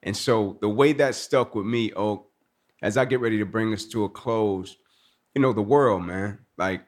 And so the way that stuck with me, oh, as I get ready to bring us to a close, you know, the world, man, like